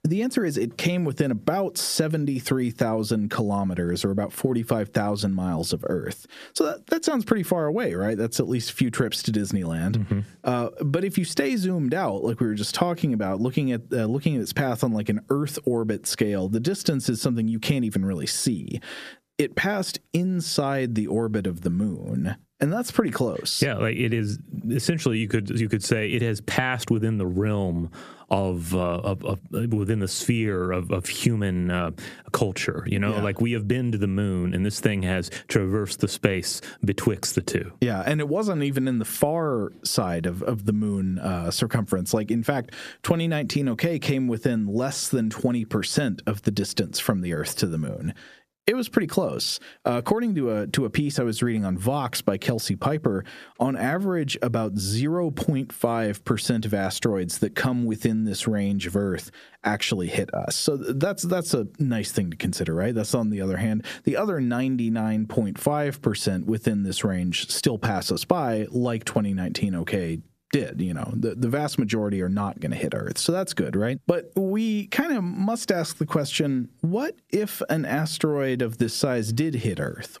The answer is it came within about seventy-three thousand kilometers, or about forty-five thousand miles, of Earth. So that, that sounds pretty far away, right? That's at least a few trips to Disneyland. Mm-hmm. Uh, but if you stay zoomed out, like we were just talking about, looking at uh, looking at its path on like an Earth orbit scale, the distance is something you can't even really see. It passed inside the orbit of the Moon, and that's pretty close. Yeah, like it is essentially. You could you could say it has passed within the realm. Of, uh, of, of within the sphere of, of human uh, culture. You know, yeah. like we have been to the moon and this thing has traversed the space betwixt the two. Yeah. And it wasn't even in the far side of, of the moon uh, circumference. Like, in fact, 2019 OK came within less than 20% of the distance from the Earth to the moon. It was pretty close. Uh, according to a to a piece I was reading on Vox by Kelsey Piper, on average about 0.5% of asteroids that come within this range of Earth actually hit us. So that's that's a nice thing to consider, right? That's on the other hand, the other 99.5% within this range still pass us by like 2019 OK. Did, you know, the, the vast majority are not going to hit Earth. So that's good, right? But we kind of must ask the question: what if an asteroid of this size did hit Earth?